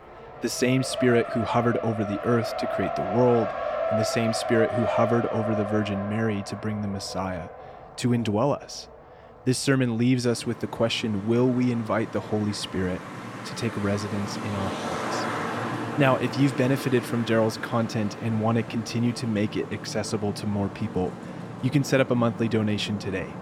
the same Spirit who hovered over the earth to create the world, and the same Spirit who hovered over the Virgin Mary to bring the Messiah. To indwell us. This sermon leaves us with the question Will we invite the Holy Spirit to take residence in our hearts? Now, if you've benefited from Daryl's content and want to continue to make it accessible to more people, you can set up a monthly donation today.